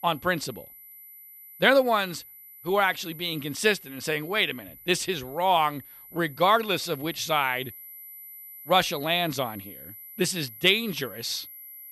on principle. They're the ones who are actually being consistent and saying, wait a minute, this is wrong, regardless of which side Russia lands on here. This is dangerous.